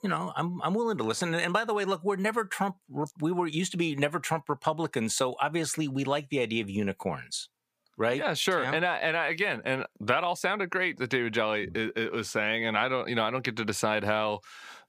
you know, I'm, I'm willing to listen. And by the way, look, we're never Trump. We were used to be never Trump Republicans, so obviously we like the idea of unicorns. Right. Yeah, sure. And I, and I, again, and that all sounded great that David Jolly was saying. And I don't, you know, I don't get to decide how